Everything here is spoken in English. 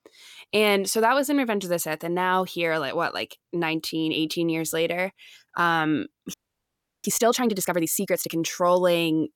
and so that was in Revenge of the Sith, and now here, like, what, like, 19, 18 years later, um, he's still trying to discover these secrets to controlling